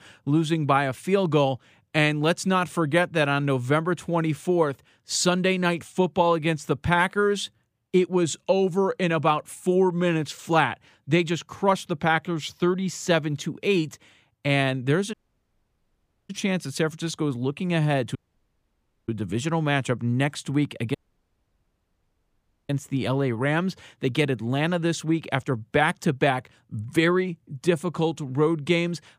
losing by a field goal and let's not forget that on november 24th sunday night football against the packers it was over in about four minutes flat they just crushed the packers 37 to 8 and there's a chance that San Francisco is looking ahead to a divisional matchup next week against the LA Rams. They get Atlanta this week after back to back, very difficult road games.